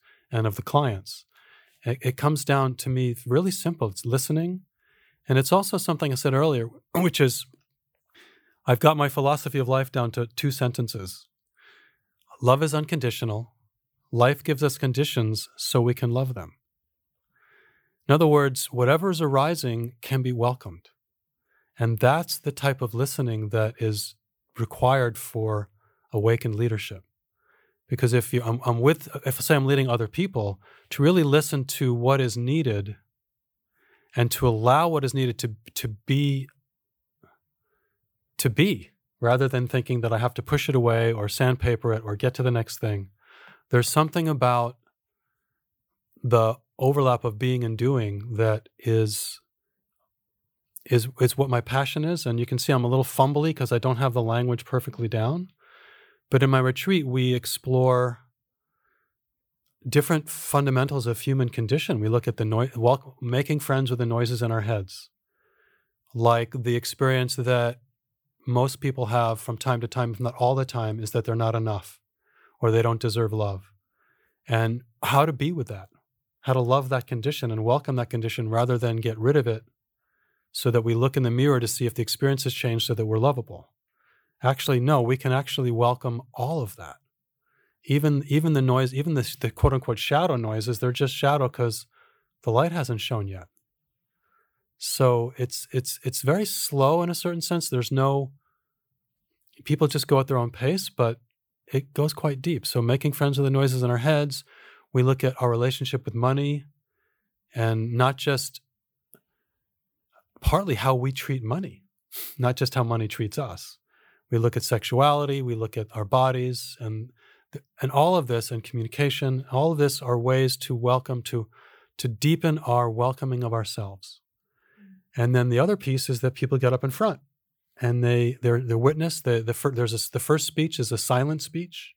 and of the clients? It comes down to me really simple it's listening. And it's also something I said earlier, which is I've got my philosophy of life down to two sentences Love is unconditional, life gives us conditions so we can love them in other words whatever is arising can be welcomed and that's the type of listening that is required for awakened leadership because if you I'm, I'm with if I say I'm leading other people to really listen to what is needed and to allow what is needed to, to be to be rather than thinking that I have to push it away or sandpaper it or get to the next thing there's something about the overlap of being and doing that is, is, is what my passion is and you can see i'm a little fumbly because i don't have the language perfectly down but in my retreat we explore different fundamentals of human condition we look at the noise making friends with the noises in our heads like the experience that most people have from time to time if not all the time is that they're not enough or they don't deserve love and how to be with that how to love that condition and welcome that condition rather than get rid of it, so that we look in the mirror to see if the experience has changed so that we're lovable. Actually, no, we can actually welcome all of that. Even even the noise, even the, the quote unquote shadow noises, they're just shadow because the light hasn't shown yet. So it's it's it's very slow in a certain sense. There's no people just go at their own pace, but it goes quite deep. So making friends with the noises in our heads, we look at our relationship with money, and not just partly how we treat money, not just how money treats us. We look at sexuality. We look at our bodies, and and all of this and communication. All of this are ways to welcome to to deepen our welcoming of ourselves. Mm-hmm. And then the other piece is that people get up in front, and they they they witness the the first speech is a silent speech.